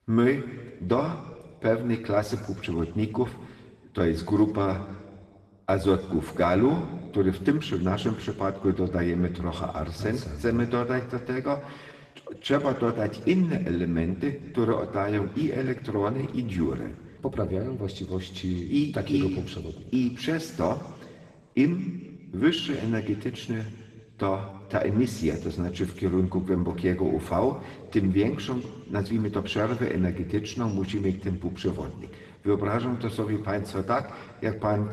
my do pewnej klasy półprzewodników, to jest grupa azotków galu, który w tym w naszym przypadku dodajemy trochę arsen, chcemy dodać do tego, trzeba dodać inne elementy, które oddają i elektrony, i dziury. Poprawiają właściwości I, takiego półprzewodnika. I przez to, im wyższy energetyczny to ta emisja, to znaczy w kierunku głębokiego UV, tym większą nazwijmy to przerwę energetyczną, musi mieć ten półprzewodnik. Wyobrażam to sobie Państwo tak, jak Pan